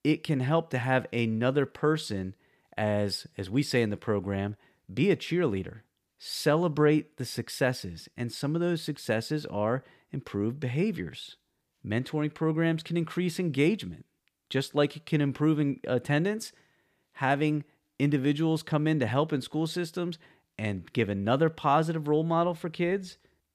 It can help to have another person, as, as we say in the program, be a cheerleader. Celebrate the successes. And some of those successes are improved behaviors. Mentoring programs can increase engagement. Just like it can improve in attendance, having individuals come in to help in school systems and give another positive role model for kids